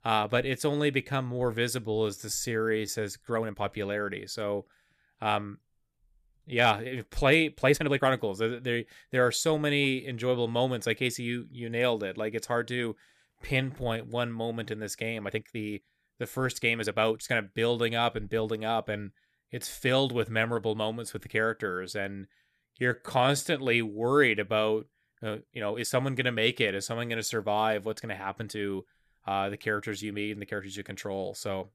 uh, but it's only become more visible as the series has grown in popularity. So, um, yeah, play, play Blake Chronicles. There, there there are so many enjoyable moments. Like, Casey, you you nailed it. Like, it's hard to pinpoint one moment in this game. I think the, the first game is about just kind of building up and building up, and it's filled with memorable moments with the characters. And,. You're constantly worried about, uh, you know, is someone going to make it? Is someone going to survive? What's going to happen to uh, the characters you meet and the characters you control? So